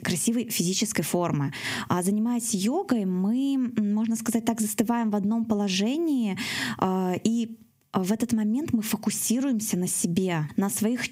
красивой физической формы. А занимаясь йогой, мы, можно сказать так, застываем в одном положении и в этот момент мы фокусируемся на себе, на своих